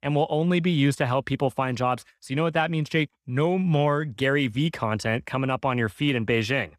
and will only be used to help people find jobs. So, you know what that means, Jay? No more Gary V content coming up on your feed in Beijing.